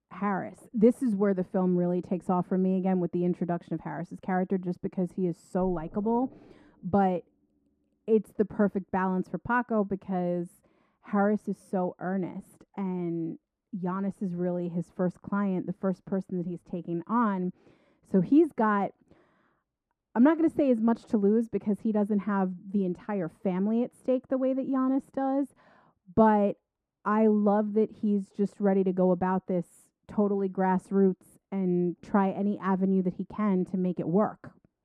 Harris. This is where the film really takes off for me again with the introduction of Harris's character, just because he is so likable. But it's the perfect balance for Paco because Harris is so earnest, and Giannis is really his first client, the first person that he's taking on. So he's got. I'm not going to say as much to lose because he doesn't have the entire family at stake the way that Giannis does, but I love that he's just ready to go about this totally grassroots and try any avenue that he can to make it work.